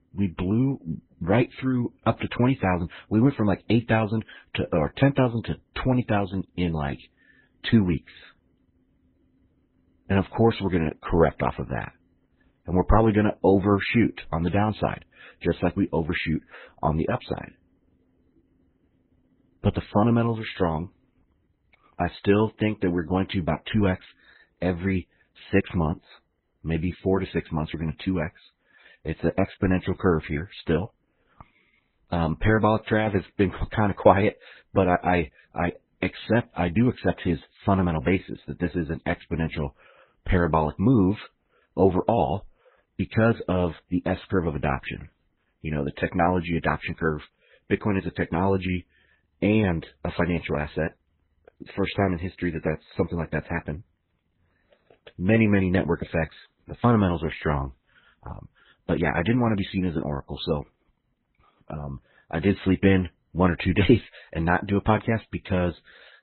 we blew Right through up to 20,000. We went from like 8,000 to or 10,000 to 20,000 in like two weeks. And of course, we're going to correct off of that. And we're probably going to overshoot on the downside, just like we overshoot on the upside. But the fundamentals are strong. I still think that we're going to about 2X every six months, maybe four to six months. We're going to 2X. It's an exponential curve here still. Um, Parabolic Trav has been qu- kind of quiet, but I, I I accept I do accept his fundamental basis that this is an exponential parabolic move overall because of the S curve of adoption. You know the technology adoption curve. Bitcoin is a technology and a financial asset. First time in history that that's something like that's happened. Many many network effects. The fundamentals are strong, Um, but yeah, I didn't want to be seen as an oracle, so. Um, I did sleep in one or two days and not do a podcast because